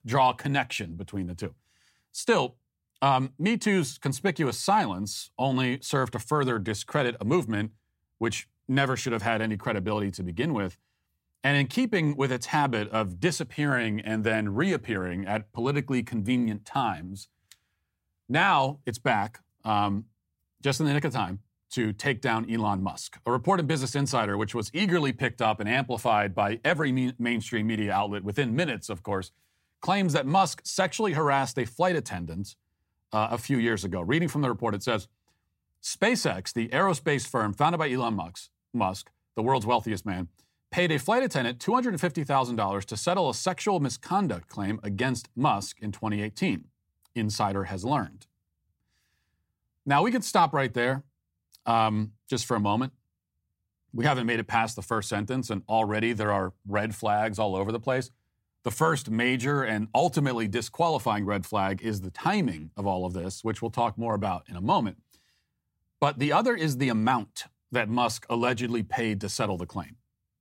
draw a connection between the two. Still, um, Me Too's conspicuous silence only served to further discredit a movement which never should have had any credibility to begin with. And in keeping with its habit of disappearing and then reappearing at politically convenient times, now it's back um, just in the nick of time to take down Elon Musk. A report in Business Insider, which was eagerly picked up and amplified by every mainstream media outlet within minutes, of course, claims that Musk sexually harassed a flight attendant uh, a few years ago. Reading from the report it says, SpaceX, the aerospace firm founded by Elon Musk, Musk, the world's wealthiest man, paid a flight attendant $250,000 to settle a sexual misconduct claim against Musk in 2018, Insider has learned. Now we could stop right there, um, just for a moment, we haven't made it past the first sentence, and already there are red flags all over the place. The first major and ultimately disqualifying red flag is the timing of all of this, which we'll talk more about in a moment. But the other is the amount that Musk allegedly paid to settle the claim.